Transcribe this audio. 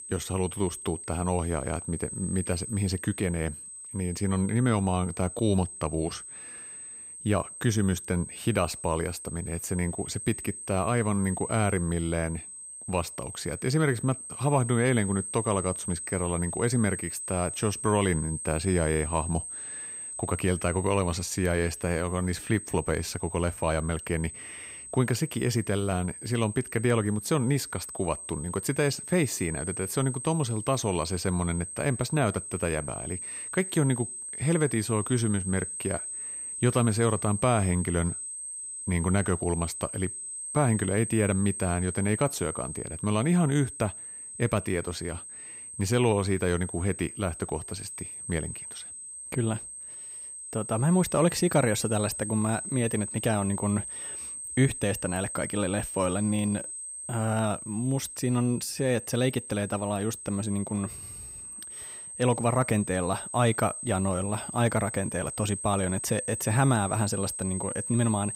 jos haluat tutustua tähän ohjaajaan, että miten, mitä se, mihin se kykenee. Niin, siinä on nimenomaan tämä kuumottavuus ja kysymysten hidas paljastaminen, että se, niinku, se pitkittää aivan niinku, äärimmilleen vastauksia. Et esimerkiksi mä havahduin eilen, kun nyt tokalla katsomiskerralla, niin esimerkiksi tämä Josh Brolin, niin tämä CIA-hahmo, kuka kieltää koko olemassa cia ja joka on niissä flip-flopeissa koko leffa ja melkein, niin kuinka sekin esitellään. Sillä on pitkä dialogi, mutta se on niskasta kuvattu. Niin kun, että sitä ei edes näytetä. Et se on niin tuommoisella tasolla se semmonen, että enpäs näytä tätä jäbää. Eli kaikki on niin helvetin iso kysymysmerkkiä, jota me seurataan päähenkilön niin näkökulmasta, eli Päähenkilö ei tiedä mitään, joten ei katsojakaan tiedä. Että me on ihan yhtä epätietoisia, niin se luo siitä jo niin heti lähtökohtaisesti mielenkiintoisen. Kyllä. Tota, mä en muista, oliko Sikariossa tällaista, kun mä mietin, että mikä on niin yhteistä näille kaikille leffoille, niin ää, musta siinä on se, että se leikittelee tavallaan just tämmöisen niin – elokuvan rakenteella, aikajanoilla, aikarakenteella tosi paljon, että se, et se hämää vähän sellaista, niin että nimenomaan